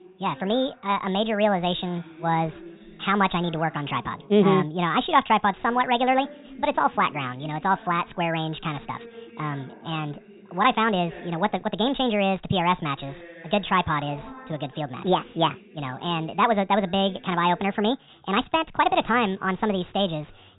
yeah. For me, uh, a major realization was how much I need to work on tripod. Mm-hmm. Um, you know, I shoot off tripods somewhat regularly, but it's all flat ground. You know, it's all flat, square range kind of stuff, um, and. What I found is, you know, what the what the game changer is to PRS matches, a good tripod is to a good field match. Yes, yeah, you know. And that was a that was a big kind of eye opener for me. And I spent quite a bit of time on some of these stages